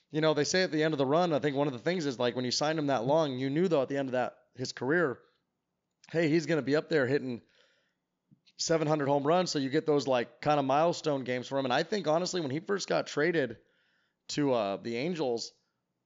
you know they say at the end of the run I think one of the things is like when you signed him that long you knew though at the end of that his career hey he's going to be up there hitting 700 home runs so you get those like kind of milestone games for him and I think honestly when he first got traded to uh the Angels